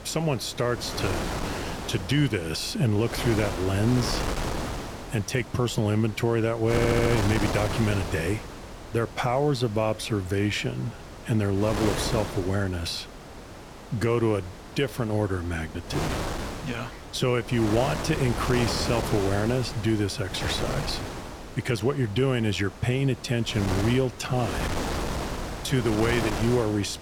someone starts to, to do this and look through that lens and take personal inventory that way and maybe document a day, their powers of observation and their level of self awareness go to a different order of magnitude. Yeah. So if you want to increase self awareness, do this exercise because what you're doing is you're paying attention real time to the way that you are